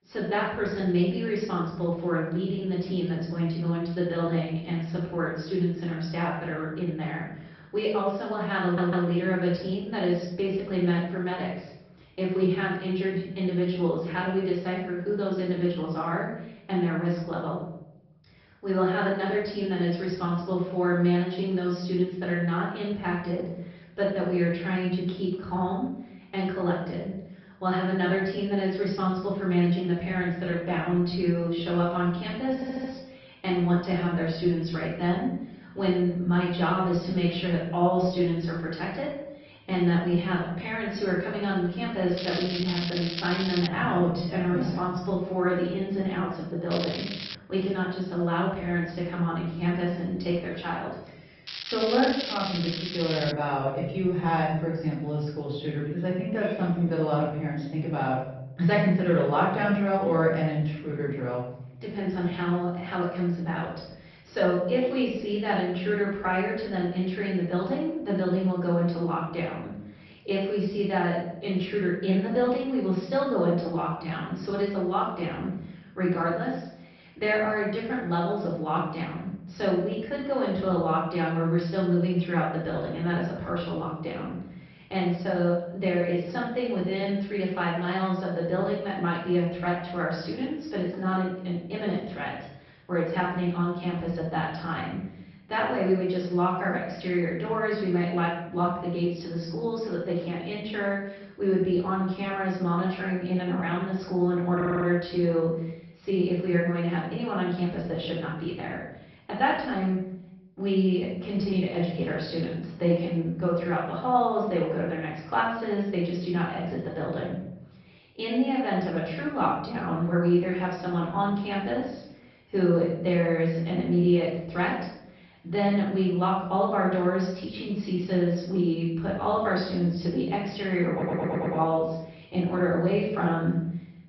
So, that person may be responsible for leading the team that's going to go into the building and support students and our staff that are in there. We also will have a leader of a team that is basically meant for medics. If we have injured individuals, how do we decipher who those individuals are and their risk level? We will have another team that is responsible for managing those students that are not impacted, but that we are trying to keep calm and collected. We'll have another team that is responsible for managing the parents that are bound to show up on campus and want to have their students right then. When my job is to make sure that all students are protected and that we have parents who are coming on campus that we need to have them sign them wow. out and are yeah. responsible for the ins and outs of the building. We cannot just allow parents to come on campus and take their child. So let's talk in particular about if you had, for example, a school shooter, because I think that's something that a lot of parents think about. Is that considered a lockdown drill or an intruder drill? Depends on how, how it comes about. So if we see that intruder prior to them entering the building, the building will go into lockdown. If we see that intruder in the building, we will still go into lockdown. So it is a lockdown. Regardless, there are different levels of lockdown. So, we could go into a lockdown where we're still moving throughout the building, and that is a partial lockdown. And so, there is something within three to five miles of the building that might be a threat to our students, but it's not an, an imminent threat where it's happening on campus at that time. That way, we would just lock our exterior doors. We might lock, lock the gates to the school so that they can't enter. We would be on cameras monitoring in and around the school in order to see if we are going to have anyone on campus that should not be there. At that time, we continue to educate our students. They can go throughout the halls, they will go to their next classes, they just do not exit the building. In the event of a true lockdown, where we either have someone on campus who there's an immediate threat, then we lock all of our doors, teaching ceases. We put all of our students to the exterior walls in order away from